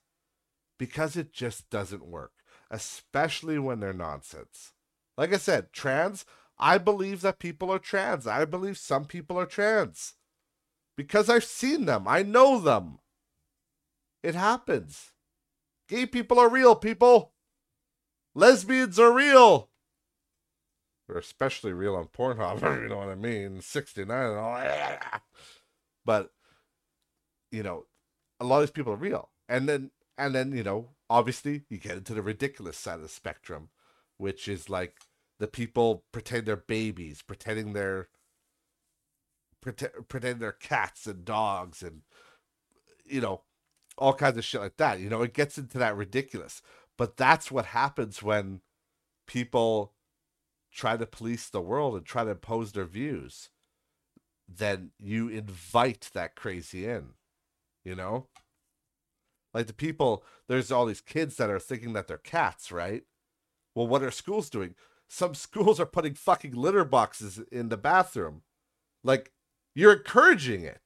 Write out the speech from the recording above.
because it just doesn't work, especially when they're nonsense. Like I said, trans i believe that people are trans i believe some people are trans because i've seen them i know them it happens gay people are real people lesbians are real they're especially real on pornhub you know what i mean 69 and all. but you know a lot of these people are real and then and then you know obviously you get into the ridiculous side of the spectrum which is like the people pretend they're babies pretending they're, pretend, pretend they're cats and dogs and you know all kinds of shit like that you know it gets into that ridiculous but that's what happens when people try to police the world and try to impose their views then you invite that crazy in you know like the people there's all these kids that are thinking that they're cats right well what are schools doing some schools are putting fucking litter boxes in the bathroom. Like, you're encouraging it